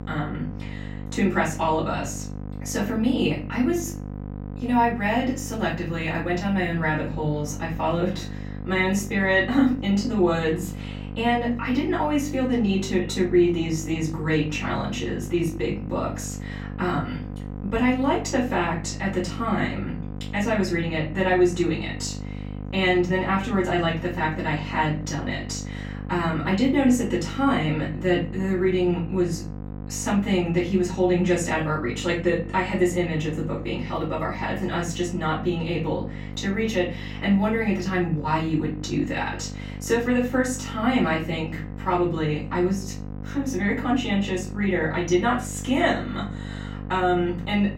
Um, to impress all of us. So for me, I was, you know, I read selectively. I went on my own rabbit holes. I followed my own spirit um, into the woods, and I didn't always feel the need to to read these these great challenges, these big books. Um, but I liked the fact at the time, as I was reading it, that I was doing it, and then afterwards, I liked the fact that I had done it. Um, I did notice at the time that the reading was something that he was holding just out of our reach like that i had this image of the book being held above our heads and us just not being able to reach it and wondering at the time why you would do that so for the first time i think probably i was i was a very conscientious reader i did not skim um, and